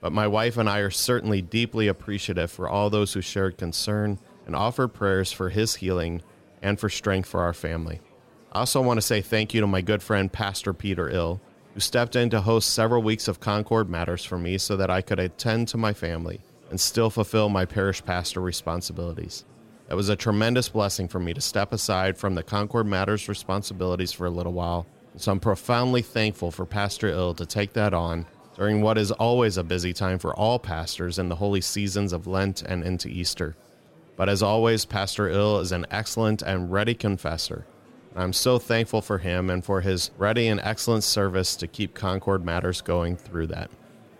But my wife and I are certainly deeply appreciative for all those who shared concern and offered prayers for his healing and for strength for our family. I also want to say thank you to my good friend, Pastor Peter Ill. Who stepped in to host several weeks of Concord Matters for me so that I could attend to my family and still fulfill my parish pastor responsibilities. It was a tremendous blessing for me to step aside from the Concord Matters responsibilities for a little while, and so I'm profoundly thankful for Pastor Ill to take that on during what is always a busy time for all pastors in the holy seasons of Lent and into Easter. But as always, Pastor Ill is an excellent and ready confessor. And I'm so thankful for him and for his ready and excellent service to keep Concord Matters going through that.